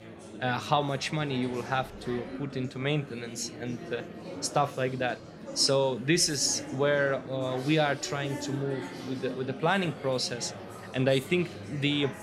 Uh, how much money you will have to put into maintenance and uh, stuff like that? So this is where uh, we are trying to move with the, with the planning process. And I think the